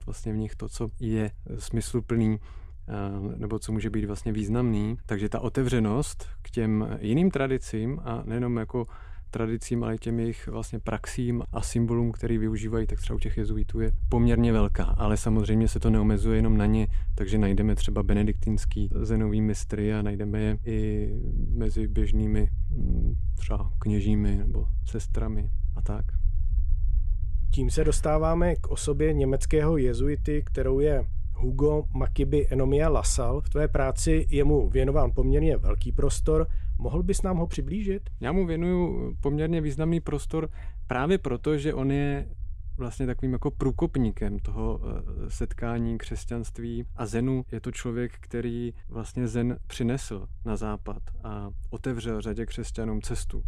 vlastně v nich to, co je smysluplný nebo co může být vlastně významný. Takže ta otevřenost k těm jiným tradicím a nejenom jako tradicím, ale i těm jejich vlastně praxím a symbolům, který využívají, tak třeba u těch jezuitů je poměrně velká. Ale samozřejmě se to neomezuje jenom na ně, takže najdeme třeba benediktinský zenový mistry a najdeme je i mezi běžnými třeba kněžími nebo sestrami a tak. Tím se dostáváme k osobě německého jezuity, kterou je Hugo Makibi Enomia Lasal, v tvé práci je mu věnován poměrně velký prostor. Mohl bys nám ho přiblížit? Já mu věnuju poměrně významný prostor právě proto, že on je vlastně takovým jako průkopníkem toho setkání křesťanství a zenu. Je to člověk, který vlastně zen přinesl na západ a otevřel řadě křesťanům cestu